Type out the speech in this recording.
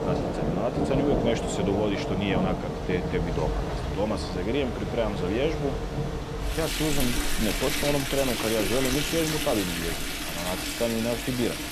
natjecanja. Na natjecanju uvijek nešto se dogodi što nije te, tebi doma, ne znam. Doma se zagrijem, pripremam za vježbu, ja si uzmem ne točno u onom trenu kad ja želim ići vježbu, tad idem vježbu, a na natjecanju ne ti birat.